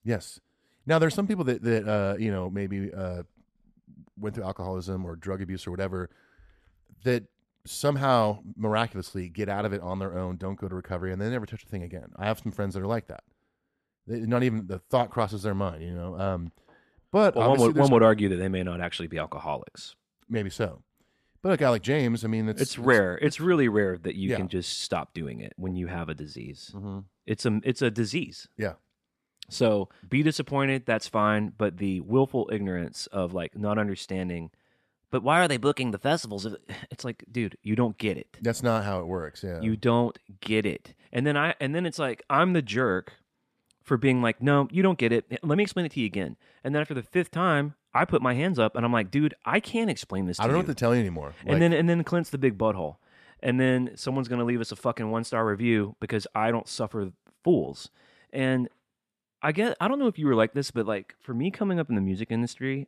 Yes. Now there are some people that, that uh, you know maybe uh, went through alcoholism or drug abuse or whatever that somehow miraculously get out of it on their own, don't go to recovery, and they never touch a thing again. I have some friends that are like that. They, not even the thought crosses their mind, you know. Um, but well, one, would, one some, would argue that they may not actually be alcoholics. Maybe so. But a guy like James, I mean, it's, it's, it's rare. It's really rare that you yeah. can just stop doing it when you have a disease. Mm-hmm. It's a, it's a disease. Yeah. So be disappointed. That's fine. But the willful ignorance of like not understanding. But why are they booking the festivals? It's like, dude, you don't get it. That's not how it works. Yeah. You don't get it. And then I, and then it's like I'm the jerk, for being like, no, you don't get it. Let me explain it to you again. And then after the fifth time. I put my hands up and I'm like, dude, I can't explain this to you. I don't know what to tell you anymore. And then, and then, Clint's the big butthole. And then, someone's going to leave us a fucking one star review because I don't suffer fools. And I get, I don't know if you were like this, but like for me coming up in the music industry,